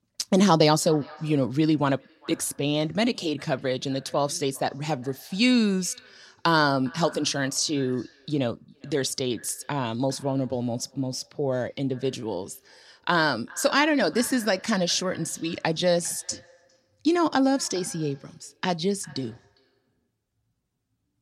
and how they also you know really want to expand medicaid coverage in the 12 states that have refused um, health insurance to you know their state's uh, most vulnerable most most poor individuals um, so i don't know this is like kind of short and sweet i just you know i love stacy abrams i just do